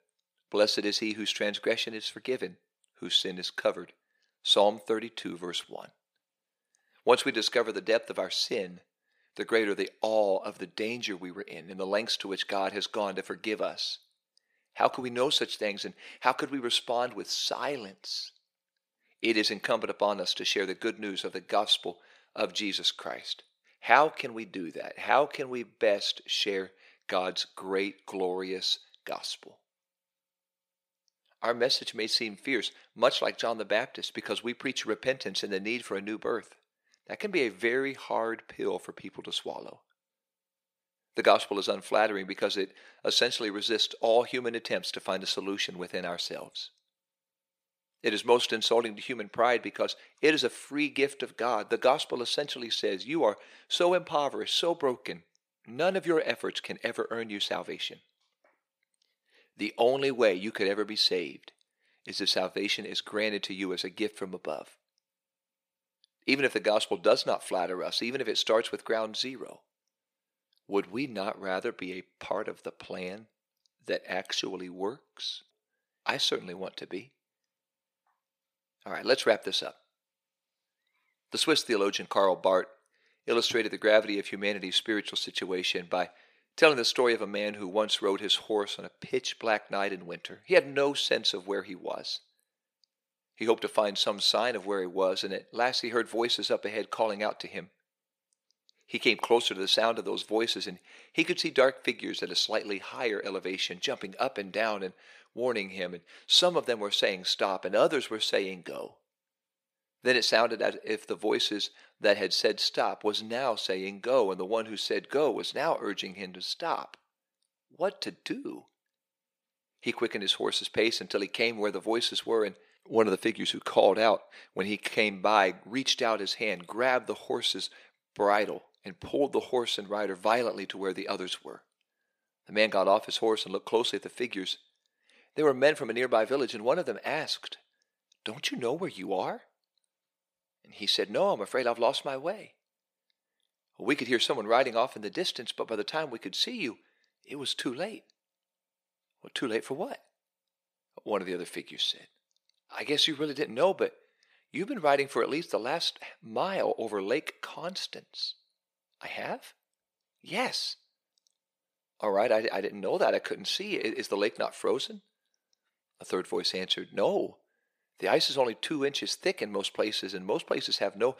Blessed is he whose transgression is forgiven, whose sin is covered. Psalm 32, verse 1. Once we discover the depth of our sin, the greater the awe of the danger we were in and the lengths to which God has gone to forgive us. How could we know such things and how could we respond with silence? It is incumbent upon us to share the good news of the gospel of Jesus Christ. How can we do that? How can we best share God's great, glorious gospel? Our message may seem fierce, much like John the Baptist, because we preach repentance and the need for a new birth. That can be a very hard pill for people to swallow. The gospel is unflattering because it essentially resists all human attempts to find a solution within ourselves. It is most insulting to human pride because it is a free gift of God. The gospel essentially says you are so impoverished, so broken, none of your efforts can ever earn you salvation. The only way you could ever be saved is if salvation is granted to you as a gift from above. Even if the gospel does not flatter us, even if it starts with ground zero, would we not rather be a part of the plan that actually works? I certainly want to be. All right, let's wrap this up. The Swiss theologian Karl Barth illustrated the gravity of humanity's spiritual situation by. Telling the story of a man who once rode his horse on a pitch black night in winter. He had no sense of where he was. He hoped to find some sign of where he was, and at last he heard voices up ahead calling out to him. He came closer to the sound of those voices, and he could see dark figures at a slightly higher elevation jumping up and down and warning him, and some of them were saying, Stop, and others were saying, Go. Then it sounded as if the voices that had said stop was now saying go, and the one who said go was now urging him to stop. What to do? He quickened his horse's pace until he came where the voices were, and one of the figures who called out when he came by reached out his hand, grabbed the horse's bridle, and pulled the horse and rider violently to where the others were. The man got off his horse and looked closely at the figures. They were men from a nearby village, and one of them asked, Don't you know where you are? And he said, No, I'm afraid I've lost my way. Well, we could hear someone riding off in the distance, but by the time we could see you, it was too late. Well, too late for what? One of the other figures said. I guess you really didn't know, but you've been riding for at least the last mile over Lake Constance. I have? Yes. All right, I, I didn't know that I couldn't see. Is the lake not frozen? A third voice answered, No. The ice is only two inches thick in most places, and most places have no